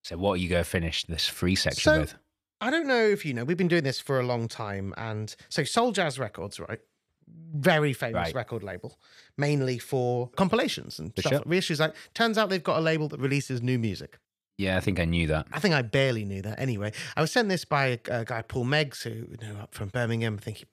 so what are you gonna finish this free section so, with i don't know if you know we've been doing this for a long time and so soul jazz records right very famous right. record label, mainly for compilations and for stuff. Sure. reissues. Like turns out they've got a label that releases new music. Yeah, I think I knew that. I think I barely knew that anyway. I was sent this by a, a guy Paul Meggs, who you know up from Birmingham, I think